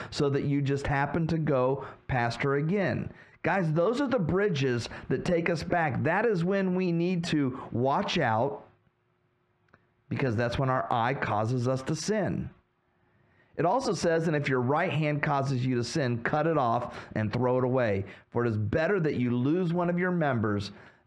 so that you just happen to go past her again. Guys, those are the bridges that take us back. That is when we need to watch out. Because that's when our eye causes us to sin. It also says, and if your right hand causes you to sin, cut it off and throw it away. For it is better that you lose one of your members